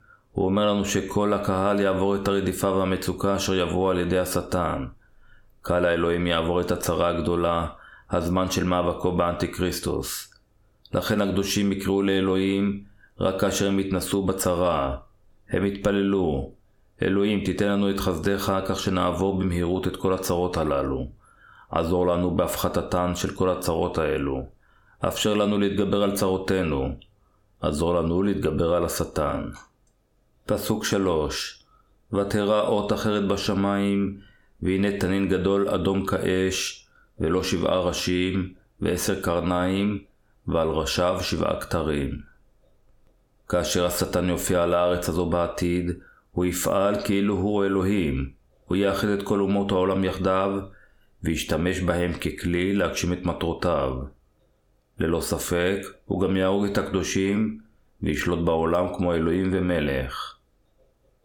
הוא אומר לנו שכל הקהל יעבור את הרדיפה והמצוקה אשר יבוא על ידי השטן. קהל האלוהים יעבור את הצרה הגדולה, הזמן של מאבקו באנטי כריסטוס. לכן הקדושים יקראו לאלוהים רק כאשר הם יתנסו בצרה. הם יתפללו. אלוהים, תיתן לנו את חסדיך כך שנעבור במהירות את כל הצרות הללו. עזור לנו בהפחתתן של כל הצרות האלו. אפשר לנו להתגבר על צרותינו. עזור לנו להתגבר על השטן. פסוק שלוש ותהרה אות אחרת בשמיים והנה תנין גדול אדום כאש ולא שבעה ראשים ועשר קרניים ועל ראשיו שבעה כתרים. כאשר השטן יופיע על הארץ הזו בעתיד, הוא יפעל כאילו הוא אלוהים, הוא יאחד את כל אומות העולם יחדיו וישתמש בהם ככלי להגשים את מטרותיו. ללא ספק, הוא גם יהרוג את הקדושים וישלוט בעולם כמו אלוהים ומלך.